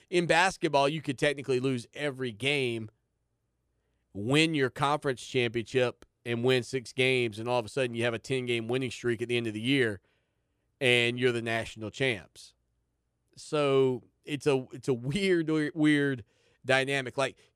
In basketball, you could technically lose every game, win your conference championship, and win six games. And all of a sudden, you have a 10 game winning streak at the end of the year. And you're the national champs, so it's a it's a weird weird, weird dynamic. Like